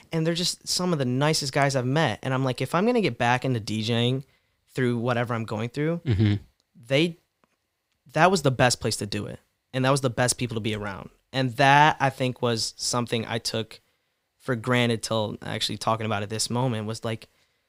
And they're just some of the nicest guys I've met. And I'm like, if I'm gonna get back into DJing through whatever I'm going through, mm-hmm. they that was the best place to do it. And that was the best people to be around. And that I think was something I took for granted till actually talking about it. This moment was like,